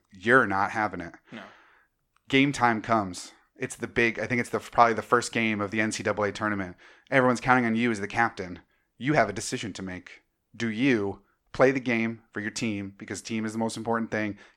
You're not having it. No. Game time comes. It's the big, I think it's the, probably the first game of the NCAA tournament. Everyone's counting on you as the captain. You have a decision to make do you play the game for your team because team is the most important thing,